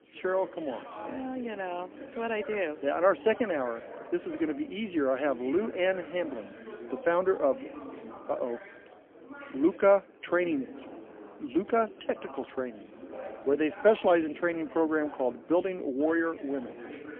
Cheryl, come on. Well, you know, it's what I do. Yeah, on our second hour, this is going to be easier. I have Lou Ann Hamblin, the founder of, uh-oh, Luca Training, Luca Technical Training, where they specialize in training program called Building Warrior Women.